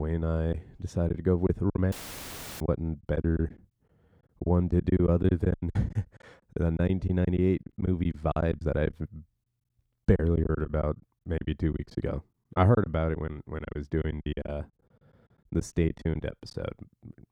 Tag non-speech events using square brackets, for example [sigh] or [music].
I decided to go with a romantic and wasn't better one to do other than [laughs] the 1998 movie vibes that I've barely heard about maybe two weeks ago. I heard about it when, when I was doing the, uh, the stay tuned episode,